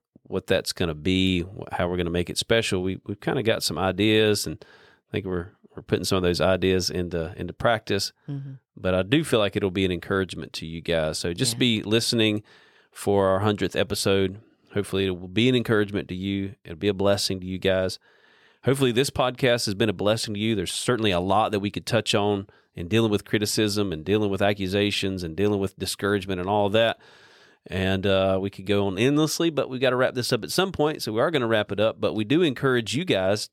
what that's going to be, how we're going to make it special. We we've kind of got some ideas and. I think we're we're putting some of those ideas into into practice, mm-hmm. but I do feel like it'll be an encouragement to you guys. So just yeah. be listening for our hundredth episode. Hopefully it will be an encouragement to you. It'll be a blessing to you guys. Hopefully, this podcast has been a blessing to you. There's certainly a lot that we could touch on in dealing with criticism and dealing with accusations and dealing with discouragement and all that and uh, we could go on endlessly but we have got to wrap this up at some point so we are going to wrap it up but we do encourage you guys